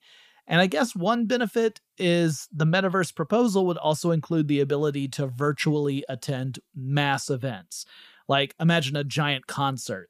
And I guess one benefit is the metaverse proposal would also include the ability to virtually attend mass events. Like, imagine a giant concert,